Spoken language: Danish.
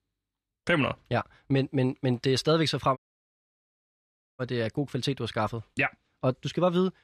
500? Ja, men, men, men det er stadigvæk så frem, at det er god kvalitet, du har skaffet. Ja. Og du skal bare vide...